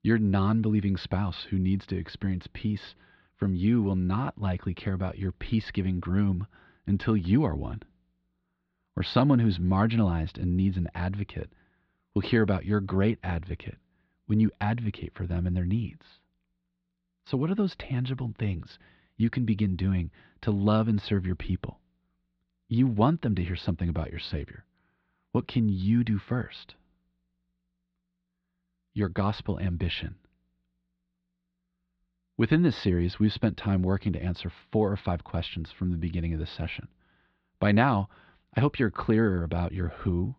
Your non believing spouse who needs to experience peace. From you will not likely care about your peace giving groom until you are one. Or someone who's marginalized and needs an advocate will hear about your great advocate when you advocate for them and their needs. So, what are those tangible things you can begin doing to love and serve your people? You want them to hear something about your Savior. What can you do first? Your gospel ambition. Within this series, we've spent time working to answer four or five questions from the beginning of this session. By now, I hope you're clearer about your who,